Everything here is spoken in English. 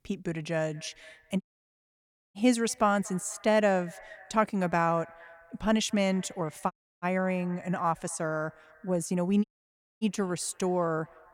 Pete Buttigieg, and his response, instead of talking about punishment or firing an officer, was you know, we need to restore